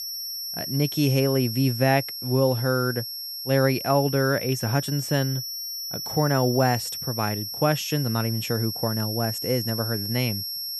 uh, Nikki Haley, Vivek, Will Hurd, Larry Elder, Asa Hutchinson, uh, Cornel West provided questions. I'm not even sure who Cornel West is. Never heard the name.